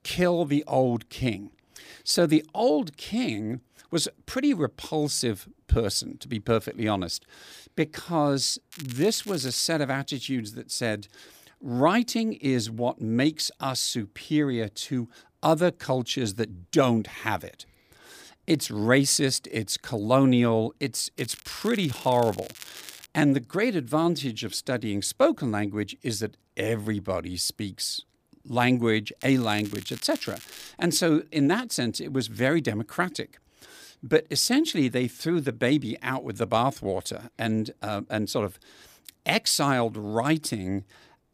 kill the old king. So, the old king was a pretty repulsive person, to be perfectly honest, because this was a set of attitudes that said writing is what makes us superior to other cultures that don't have it. It's racist, it's colonial, it's, it's pretty horrible. And the great advantage of studying spoken language is that everybody speaks. Language, a language, etc., and so in that sense, it was very democratic. But essentially, they threw the baby out with the bathwater and uh, and sort of exiled writing